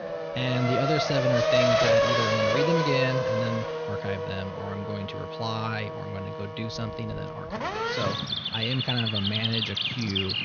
And the other seven are things that either I'm going to read them again and then archive them, or I'm going to reply, or I'm going to go do something and then archive it. So, I am kind of a manage a queue